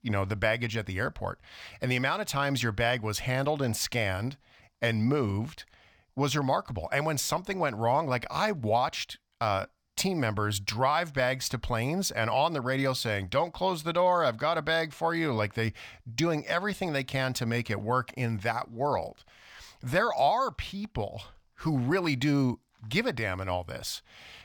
you know, the baggage at the airport. And the amount of times your bag was handled and scanned and moved was remarkable. And when something went wrong, like I watched uh team members drive bags to planes and on the radio saying don't close the door i've got a bag for you like they doing everything they can to make it work in that world there are people who really do give a damn in all this